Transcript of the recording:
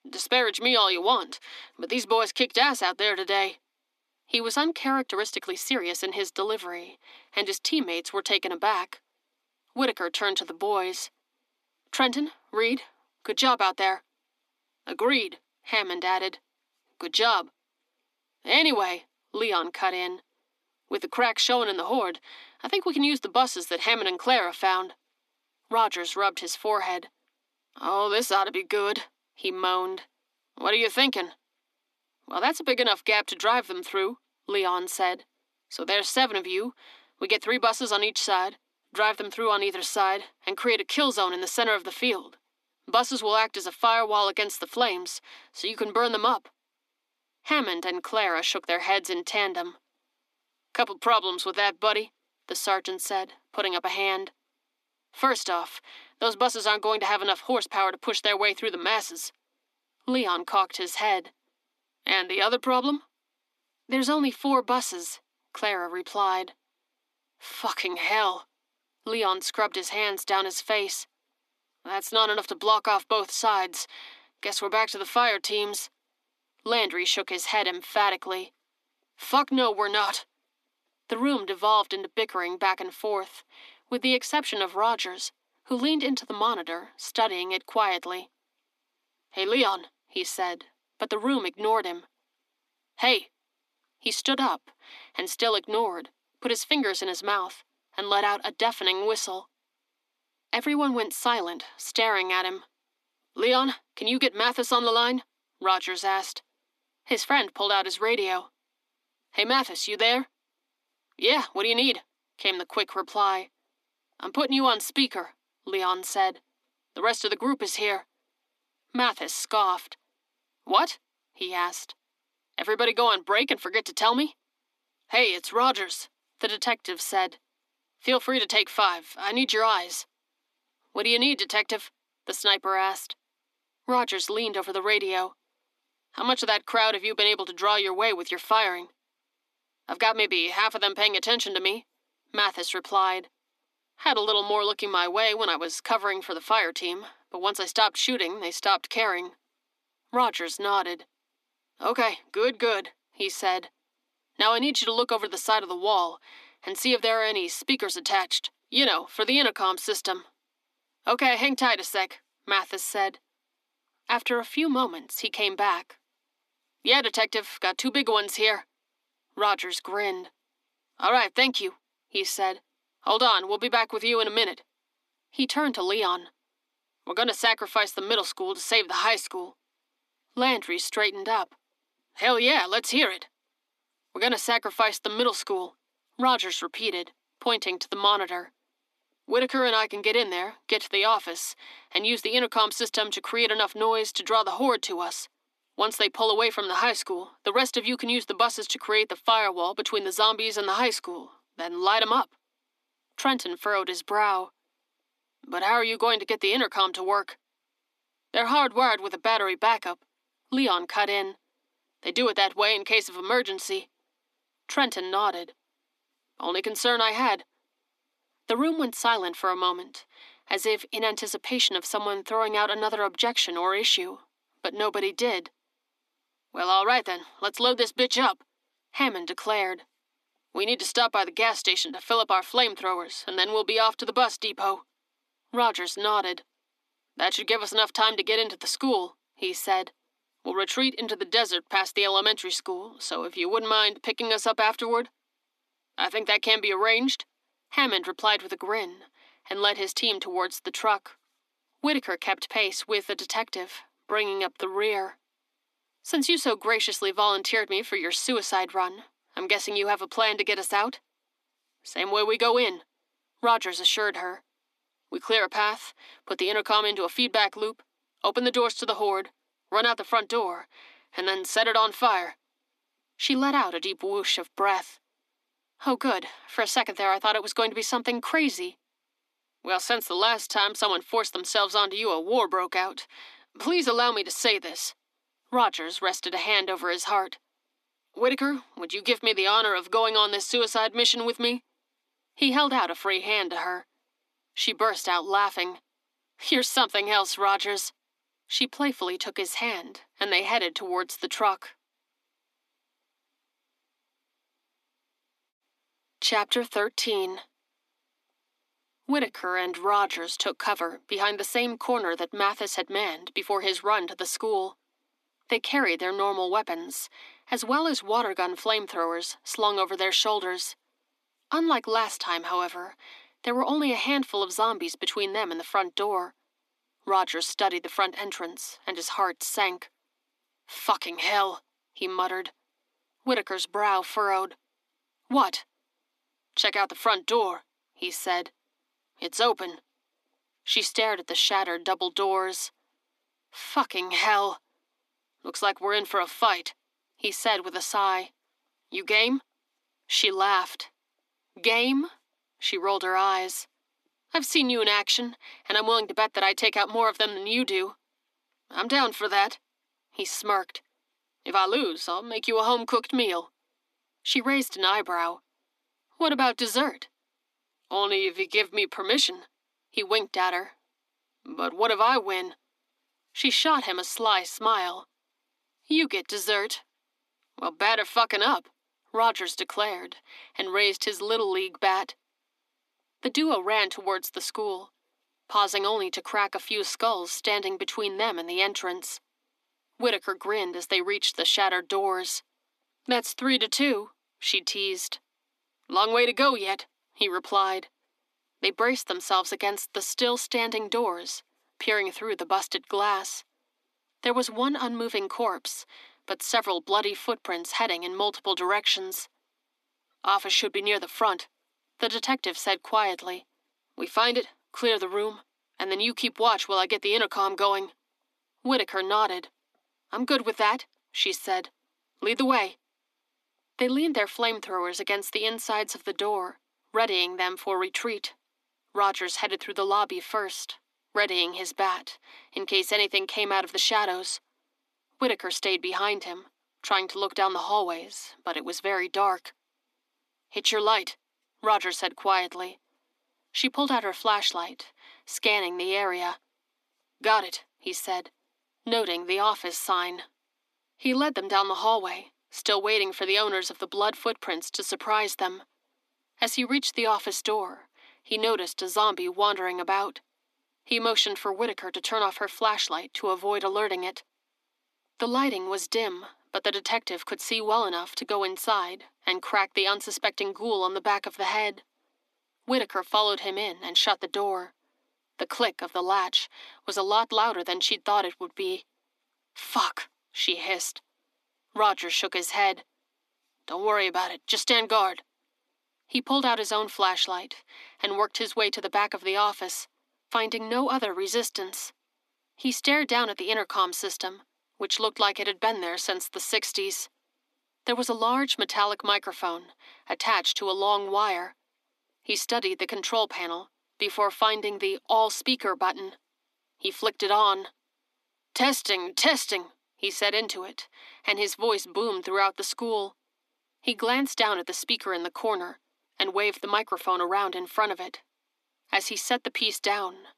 Disparage me all you want, but these boys kicked ass out there today. He was uncharacteristically serious in his delivery, and his teammates were taken aback. Whittaker turned to the boys. Trenton? Reed, good job out there. Agreed, Hammond added. Good job. Anyway, Leon cut in. With the cracks showing in the horde, I think we can use the buses that Hammond and Clara found. Rogers rubbed his forehead. Oh, this ought to be good, he moaned. What are you thinking? Well, that's a big enough gap to drive them through, Leon said. So there's seven of you. We get three buses on each side, drive them through on either side, and create a kill zone in the center of the field. Buses will act as a firewall against the flames, so you can burn them up. Hammond and Clara shook their heads in tandem. Couple problems with that, buddy, the sergeant said, putting up a hand. First off, those buses aren't going to have enough horsepower to push their way through the masses. Leon cocked his head. And the other problem? There's only four buses, Clara replied. Fucking hell. Leon scrubbed his hands down his face. That's not enough to block off both sides. Guess we're back to the fire teams. Landry shook his head emphatically. Fuck no, we're not! The room devolved into bickering back and forth, with the exception of Rogers, who leaned into the monitor, studying it quietly. Hey, Leon, he said, but the room ignored him. Hey! He stood up, and still ignored, put his fingers in his mouth, and let out a deafening whistle. Everyone went silent, staring at him. Leon, can you get Mathis on the line? Rogers asked. His friend pulled out his radio. Hey, Mathis, you there? Yeah, what do you need? came the quick reply. I'm putting you on speaker, Leon said. The rest of the group is here. Mathis scoffed. What? he asked. Everybody go on break and forget to tell me? Hey, it's Rogers, the detective said. Feel free to take five. I need your eyes what do you need detective the sniper asked rogers leaned over the radio how much of that crowd have you been able to draw your way with your firing i've got maybe half of them paying attention to me mathis replied had a little more looking my way when i was covering for the fire team but once i stopped shooting they stopped caring rogers nodded okay good good he said now i need you to look over the side of the wall and see if there are any speakers attached you know for the intercom system Okay, hang tight a sec, Mathis said. After a few moments, he came back. Yeah, detective, got two big ones here. Rogers grinned. All right, thank you, he said. Hold on, we'll be back with you in a minute. He turned to Leon. We're gonna sacrifice the middle school to save the high school. Landry straightened up. Hell yeah, let's hear it. We're gonna sacrifice the middle school, Rogers repeated, pointing to the monitor. Whitaker and I can get in there, get to the office, and use the intercom system to create enough noise to draw the horde to us. Once they pull away from the high school, the rest of you can use the buses to create the firewall between the zombies and the high school, then light them up. Trenton furrowed his brow. But how are you going to get the intercom to work? They're hardwired with a battery backup, Leon cut in. They do it that way in case of emergency. Trenton nodded. Only concern I had. The room went silent for a moment, as if in anticipation of someone throwing out another objection or issue, but nobody did. Well, all right then, let's load this bitch up, Hammond declared. We need to stop by the gas station to fill up our flamethrowers, and then we'll be off to the bus depot. Rogers nodded. That should give us enough time to get into the school, he said. We'll retreat into the desert past the elementary school, so if you wouldn't mind picking us up afterward, I think that can be arranged. Hammond replied with a grin and led his team towards the truck. Whittaker kept pace with the detective, bringing up the rear. Since you so graciously volunteered me for your suicide run, I'm guessing you have a plan to get us out? Same way we go in, Rogers assured her. We clear a path, put the intercom into a feedback loop, open the doors to the horde, run out the front door, and then set it on fire. She let out a deep whoosh of breath. Oh, good. For a second there, I thought it was going to be something crazy. Well, since the last time someone forced themselves onto you, a war broke out. Please allow me to say this. Rogers rested a hand over his heart. Whitaker, would you give me the honor of going on this suicide mission with me? He held out a free hand to her. She burst out laughing. You're something else, Rogers. She playfully took his hand, and they headed towards the truck. Chapter 13. Whittaker and Rogers took cover behind the same corner that Mathis had manned before his run to the school. They carried their normal weapons, as well as water gun flamethrowers slung over their shoulders. Unlike last time, however, there were only a handful of zombies between them and the front door. Rogers studied the front entrance, and his heart sank. Fucking hell! he muttered. Whittaker's brow furrowed. What? Check out the front door, he said. It's open. She stared at the shattered double doors. Fucking hell. Looks like we're in for a fight, he said with a sigh. You game? She laughed. Game? She rolled her eyes. I've seen you in action, and I'm willing to bet that I take out more of them than you do. I'm down for that, he smirked. If I lose, I'll make you a home cooked meal. She raised an eyebrow. What about dessert? Only if you give me permission, he winked at her. But what if I win? She shot him a sly smile. You get dessert. Well better fucking up, Rogers declared, and raised his little league bat. The duo ran towards the school, pausing only to crack a few skulls standing between them and the entrance. Whitaker grinned as they reached the shattered doors. That's three to two, she teased. Long way to go yet, he replied. They braced themselves against the still standing doors, peering through the busted glass. There was one unmoving corpse, but several bloody footprints heading in multiple directions. Office should be near the front, the detective said quietly. We find it, clear the room, and then you keep watch while I get the intercom going. Whitaker nodded. I'm good with that, she said. Lead the way. They leaned their flamethrowers against the insides of the door, readying them for retreat. Rogers headed through the lobby first, readying his bat in case anything came out of the shadows. Whittaker stayed behind him, trying to look down the hallways, but it was very dark. Hit your light, Roger said quietly. She pulled out her flashlight, scanning the area. Got it, he said, noting the office sign. He led them down the hallway. Still waiting for the owners of the blood footprints to surprise them, as he reached the office door, he noticed a zombie wandering about. He motioned for Whitaker to turn off her flashlight to avoid alerting it. The lighting was dim, but the detective could see well enough to go inside and crack the unsuspecting ghoul on the back of the head. Whitaker followed him in and shut the door. The click of the latch was a lot louder than she'd thought it would be. Fuck! She hissed. Roger shook his head. Don't worry about it, just stand guard. He pulled out his own flashlight and worked his way to the back of the office, finding no other resistance. He stared down at the intercom system, which looked like it had been there since the 60s. There was a large metallic microphone, attached to a long wire. He studied the control panel before finding the All Speaker button. He flicked it on. Testing, testing! He said into it, and his voice boomed throughout the school. He glanced down at the speaker in the corner and waved the microphone around in front of it. As he set the piece down,